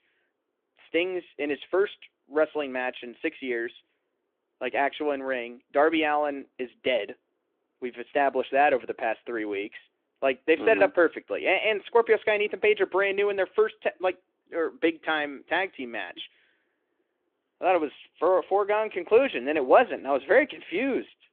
Sting's in his first wrestling match in 6 years like actual in ring. Darby Allen is dead. We've established that over the past 3 weeks. Like they've mm-hmm. set it up perfectly. And, and Scorpio Sky and Ethan Page are brand new in their first te- like or big time tag team match i thought it was for a foregone conclusion then it wasn't and i was very confused